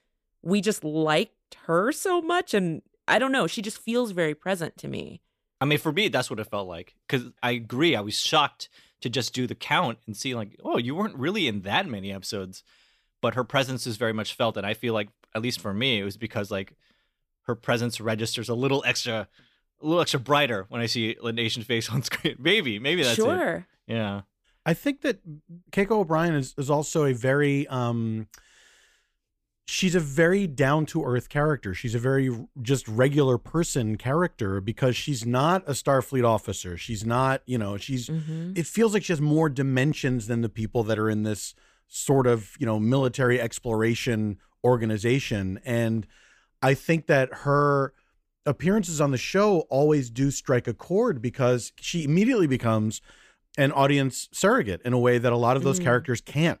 we just liked her so much. And I don't know. She just feels very present to me. I mean for me, that's what it felt like. Cause I agree. I was shocked to just do the count and see, like, oh, you weren't really in that many episodes, but her presence is very much felt, and I feel like, at least for me, it was because like her presence registers a little extra, a little extra brighter when I see the face on screen. maybe, maybe that's sure. it. Yeah. I think that Keiko O'Brien is is also a very. um She's a very down to earth character. She's a very just regular person character because she's not a Starfleet officer. She's not, you know, she's, mm-hmm. it feels like she has more dimensions than the people that are in this sort of, you know, military exploration organization. And I think that her appearances on the show always do strike a chord because she immediately becomes an audience surrogate in a way that a lot of those mm-hmm. characters